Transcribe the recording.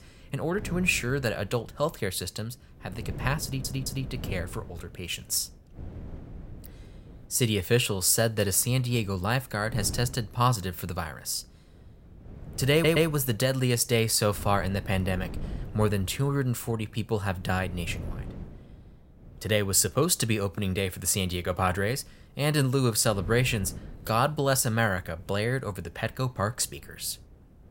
in order to ensure that adult healthcare systems have the capacity to care for older patients. City officials said that a San Diego lifeguard has tested positive for the virus. Today was the deadliest day so far in the pandemic. More than 240 people have died nationwide. Today was supposed to be opening day for the San Diego Padres, and in lieu of celebrations, God Bless America blared over the Petco Park speakers.